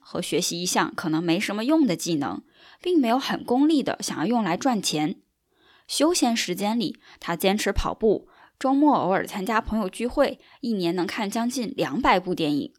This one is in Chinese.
和学习一项可能没什么用的技能，并没有很功利的想要用来赚钱。休闲时间里，他坚持跑步，周末偶尔参加朋友聚会，一年能看将近两百部电影